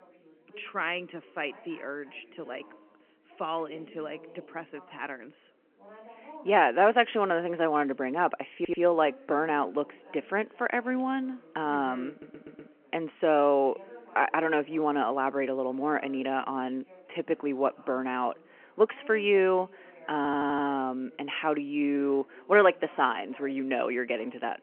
Trying to fight the urge to like fall into like depressive patterns. Yeah, that was actually one of the things I wanted to bring up. I feel like burnout looks different for everyone, um, mm-hmm. and so I, I don't know if you want to elaborate a little more, Anita, on typically what burnout looks for you um, and how do you what are like the signs where you know you're getting to that